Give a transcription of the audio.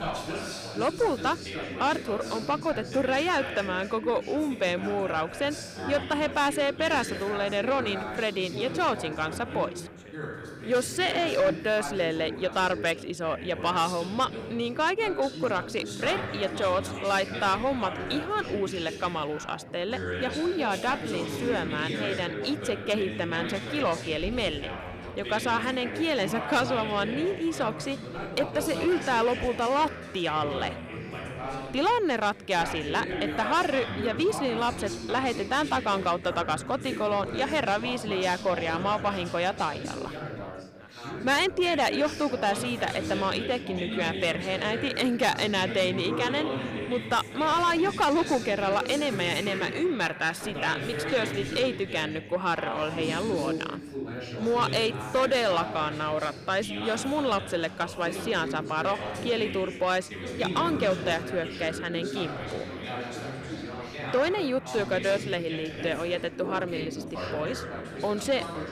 Lopulta Arthur on pakotettu räjäyttämään koko umpeen muurauksen, jotta he pääsee perässä tulleiden Ronin, Fredin ja Georgin kanssa pois. Jos se ei ole Dösleelle jo tarpeeksi iso ja paha homma, niin kaiken kukkuraksi Fred ja George laittaa hommat ihan uusille kamaluusasteille ja huijaa Dudleyn syömään heidän itse kehittämänsä kilokielimellin, joka saa hänen kielensä kasvamaan niin isoksi, että se yltää lopulta lattialle. Tilanne ratkeaa sillä, että Harry ja Weasleyn lapset lähetetään takan kautta takas kotikoloon ja herra Wiesli jää korjaamaan vahinkoja taijalla. Mä en tiedä, johtuuko tämä siitä, että mä oon itekin nykyään perheenäiti, enkä enää teini-ikäinen, mutta mä alan joka lukukerralla enemmän ja enemmän ymmärtää sitä, miksi tööslit ei tykännyt, kun oli heidän luodaan. Mua ei todellakaan naurattaisi, jos mun lapselle kasvaisi sijansa paro, kieliturpoais ja ankeuttajat hyökkäis hänen kimppuun. Toinen juttu, joka töösleihin liittyen on jätetty harmillisesti pois, on se,